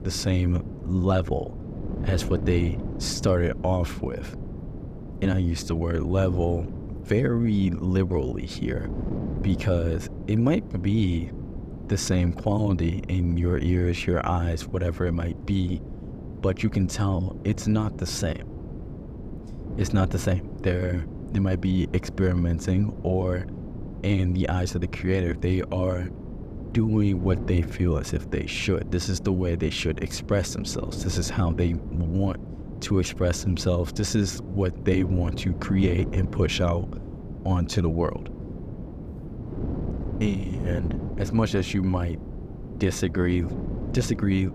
the same level as what they started off with. And I used the word level very liberally here because it might be the same quality in your ears, your eyes, whatever it might be. But you can tell it's not the same. It's not the same. They're they might be experimenting, or in the eyes of the creator, they are doing what they feel as if they should. This is the way they should express themselves. This is how they want to express themselves. This is what they want to create and push out onto the world. And as much as you might disagree disagree